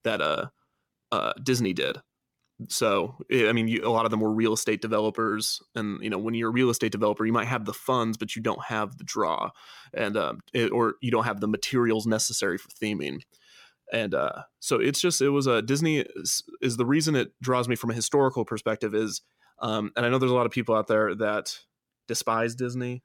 that uh, uh, Disney did so i mean you, a lot of them were real estate developers and you know when you're a real estate developer you might have the funds but you don't have the draw and uh, it, or you don't have the materials necessary for theming and uh, so it's just it was a disney is, is the reason it draws me from a historical perspective is um, and i know there's a lot of people out there that despise disney